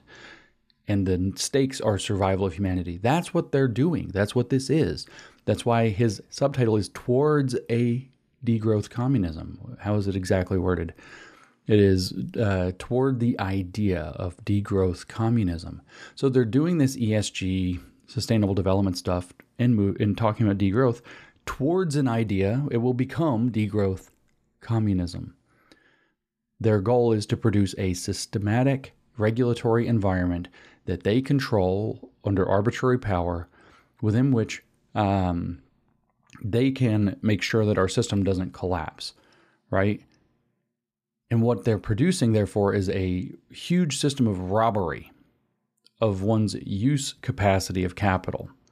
And the stakes are survival of humanity. That's what they're doing. That's what this is. That's why his subtitle is Towards a Degrowth Communism. How is it exactly worded? It is uh, Toward the Idea of Degrowth Communism. So they're doing this ESG, sustainable development stuff, and, move, and talking about degrowth. Towards an idea, it will become degrowth communism. Their goal is to produce a systematic regulatory environment that they control under arbitrary power within which um, they can make sure that our system doesn't collapse, right? And what they're producing, therefore, is a huge system of robbery of one's use capacity of capital.